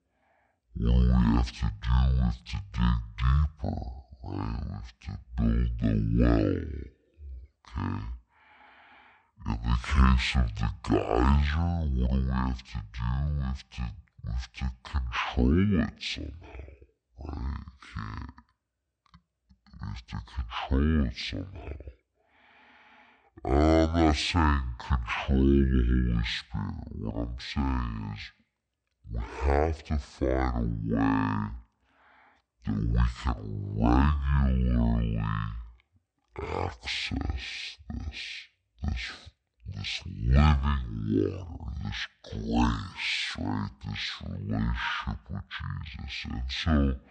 what do we have to do we have to dig deeper right we have to build the well okay in the case of the geyser what do we have to do we have to we have to control it somehow right it can't, we have to control it somehow and i'm not saying control the holy spirit what i'm saying is we have to find a way that we can regularly access this this this living water this grace right this relationship with jesus and so